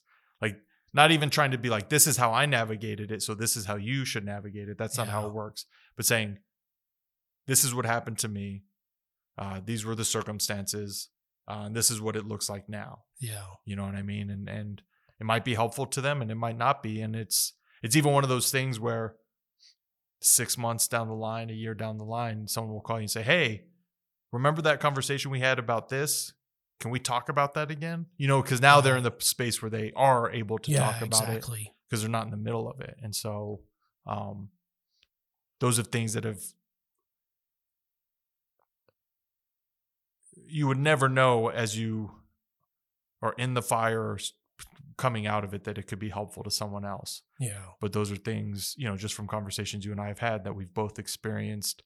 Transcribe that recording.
like not even trying to be like this is how i navigated it so this is how you should navigate it that's yeah. not how it works but saying this is what happened to me uh these were the circumstances uh and this is what it looks like now yeah you know what i mean and and it might be helpful to them and it might not be and it's it's even one of those things where six months down the line, a year down the line, someone will call you and say, Hey, remember that conversation we had about this? Can we talk about that again? You know, because now they're in the space where they are able to yeah, talk about exactly. it because they're not in the middle of it. And so um, those are things that have, you would never know as you are in the fire. Or, Coming out of it, that it could be helpful to someone else. Yeah. But those are things, you know, just from conversations you and I have had that we've both experienced